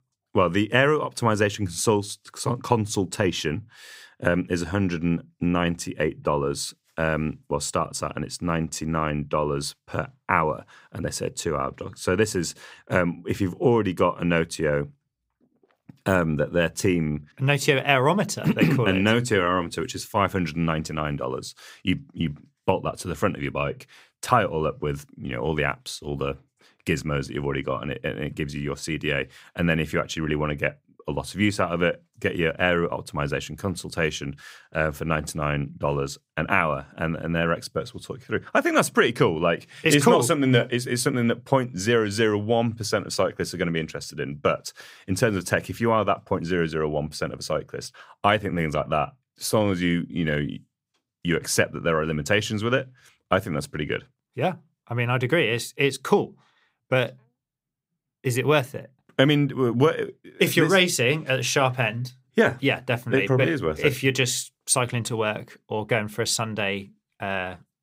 well, the aero optimization Consult- consultation um, is $198. Um well starts at and it's $99 per hour. And they said two hours. So this is um, if you've already got a Notio. Um, that their team no aerometer they call it a no aerometer which is $599 you you bolt that to the front of your bike tie it all up with you know all the apps all the gizmos that you've already got and it, and it gives you your cda and then if you actually really want to get a lot of use out of it, get your aero optimization consultation uh, for $99 an hour and, and their experts will talk you through. I think that's pretty cool. Like it's, it's cool. not something that it's, it's something that 0.001% of cyclists are going to be interested in. But in terms of tech, if you are that 0.001% of a cyclist, I think things like that, as long as you you know you accept that there are limitations with it, I think that's pretty good. Yeah. I mean I'd agree it's it's cool. But is it worth it? I mean, what, if you're this, racing at a sharp end, yeah, yeah, definitely. It probably but is worth it. If you're just cycling to work or going for a Sunday